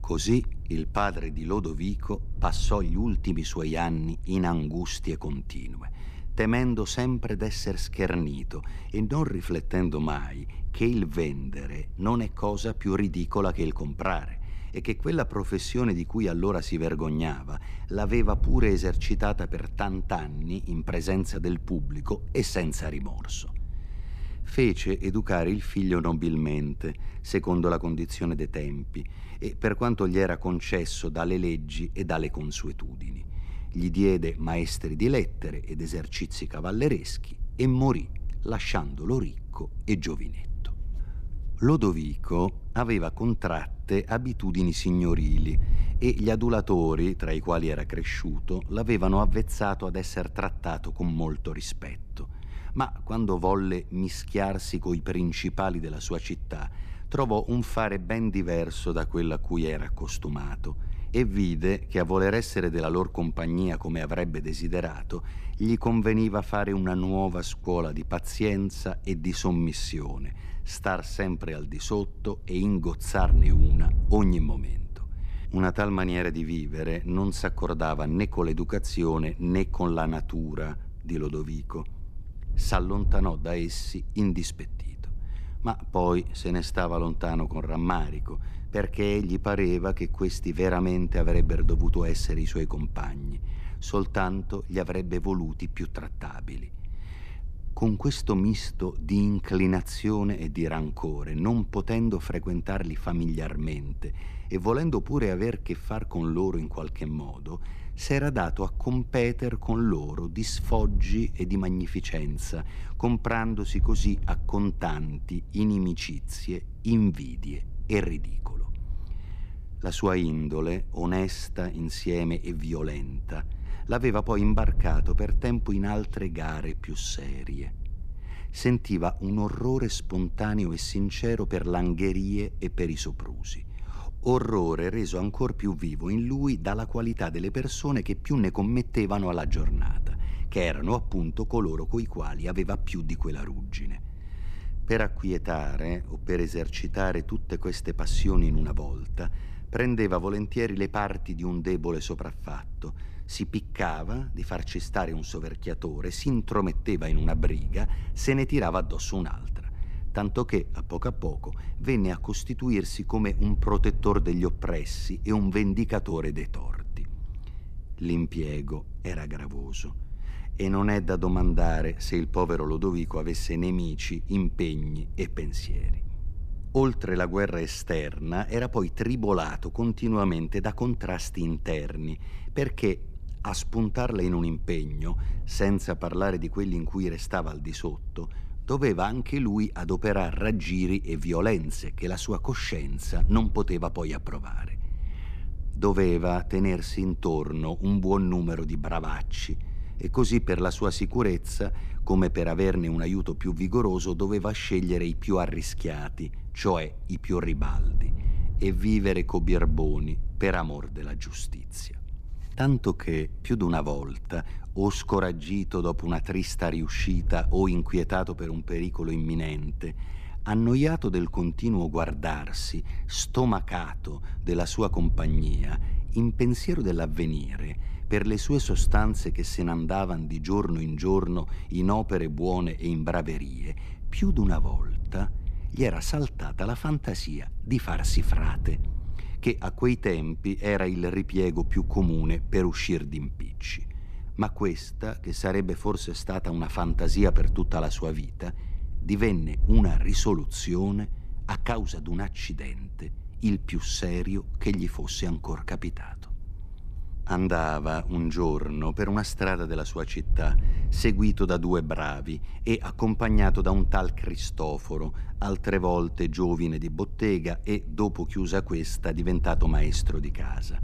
Così il padre di Lodovico passò gli ultimi suoi anni in angustie continue». Temendo sempre d'essere schernito e non riflettendo mai che il vendere non è cosa più ridicola che il comprare e che quella professione di cui allora si vergognava l'aveva pure esercitata per tant'anni in presenza del pubblico e senza rimorso. Fece educare il figlio nobilmente, secondo la condizione dei tempi e per quanto gli era concesso dalle leggi e dalle consuetudini. Gli diede maestri di lettere ed esercizi cavallereschi e morì, lasciandolo ricco e giovinetto. Lodovico aveva contratte abitudini signorili e gli adulatori, tra i quali era cresciuto, l'avevano avvezzato ad essere trattato con molto rispetto. Ma quando volle mischiarsi coi principali della sua città, trovò un fare ben diverso da quello a cui era accostumato e vide che a voler essere della loro compagnia come avrebbe desiderato, gli conveniva fare una nuova scuola di pazienza e di sommissione, star sempre al di sotto e ingozzarne una ogni momento. Una tal maniera di vivere non s'accordava né con l'educazione né con la natura di Lodovico. S'allontanò da essi indispettito, ma poi se ne stava lontano con rammarico. Perché gli pareva che questi veramente avrebbero dovuto essere i suoi compagni, soltanto li avrebbe voluti più trattabili. Con questo misto di inclinazione e di rancore, non potendo frequentarli familiarmente e volendo pure aver che far con loro in qualche modo, si era dato a competere con loro di sfoggi e di magnificenza, comprandosi così a contanti inimicizie, invidie. E ridicolo. La sua indole, onesta insieme e violenta, l'aveva poi imbarcato per tempo in altre gare più serie. Sentiva un orrore spontaneo e sincero per l'angherie e per i soprusi, orrore reso ancor più vivo in lui dalla qualità delle persone che più ne commettevano alla giornata, che erano appunto coloro coi quali aveva più di quella ruggine per acquietare o per esercitare tutte queste passioni in una volta, prendeva volentieri le parti di un debole sopraffatto, si piccava di farci stare un soverchiatore, si intrometteva in una briga, se ne tirava addosso un'altra, tanto che a poco a poco venne a costituirsi come un protettore degli oppressi e un vendicatore dei torti. L'impiego era gravoso. E non è da domandare se il povero Lodovico avesse nemici, impegni e pensieri. Oltre la guerra esterna, era poi tribolato continuamente da contrasti interni, perché a spuntarla in un impegno, senza parlare di quelli in cui restava al di sotto, doveva anche lui adoperare raggiri e violenze che la sua coscienza non poteva poi approvare. Doveva tenersi intorno un buon numero di bravacci. E così per la sua sicurezza, come per averne un aiuto più vigoroso, doveva scegliere i più arrischiati, cioè i più ribaldi, e vivere co birboni per amor della giustizia. Tanto che, più d'una volta, o scoraggito dopo una trista riuscita, o inquietato per un pericolo imminente, annoiato del continuo guardarsi, stomacato della sua compagnia, in pensiero dell'avvenire, per le sue sostanze che se n'andavano di giorno in giorno in opere buone e in braverie, più di una volta gli era saltata la fantasia di farsi frate, che a quei tempi era il ripiego più comune per uscire d'impicci. Ma questa, che sarebbe forse stata una fantasia per tutta la sua vita, divenne una risoluzione a causa di un accidente il più serio che gli fosse ancora capitato. Andava un giorno per una strada della sua città, seguito da due bravi e accompagnato da un tal Cristoforo, altre volte giovine di bottega e dopo chiusa questa diventato maestro di casa